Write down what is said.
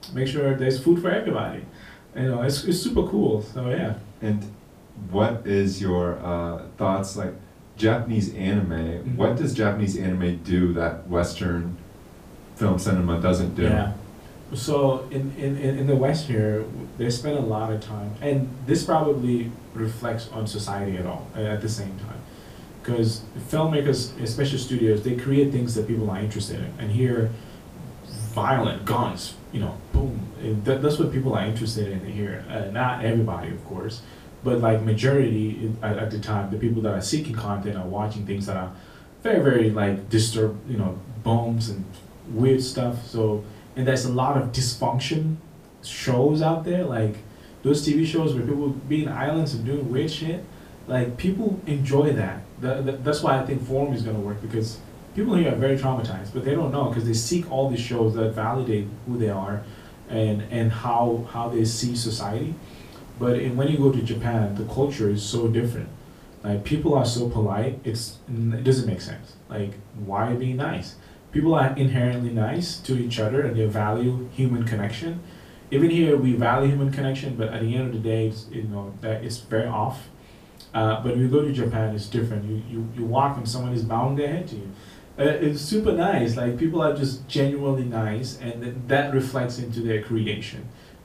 make sure there's food for everybody you know it's, it's super cool, so yeah and what is your uh, thoughts like Japanese anime, mm-hmm. what does Japanese anime do that Western film cinema doesn't do? Yeah. So, in, in, in the West, here they spend a lot of time, and this probably reflects on society at all at the same time because filmmakers, especially studios, they create things that people are interested in. And here, violent guns, you know, boom th- that's what people are interested in here. Uh, not everybody, of course, but like majority at, at the time, the people that are seeking content are watching things that are very, very like disturbed, you know, bombs and weird stuff so and there's a lot of dysfunction shows out there like those tv shows where people be in islands and doing weird shit like people enjoy that the, the, that's why i think forum is going to work because people here are very traumatized but they don't know cuz they seek all these shows that validate who they are and and how how they see society but and when you go to japan the culture is so different like people are so polite it's it doesn't make sense like why being nice People are inherently nice to each other, and they value human connection. Even here, we value human connection, but at the end of the day, it's, you know that it's very off. Uh, but when you go to Japan, it's different. You, you you walk, and someone is bowing their head to you. Uh, it's super nice. Like people are just genuinely nice, and th- that reflects into their creation.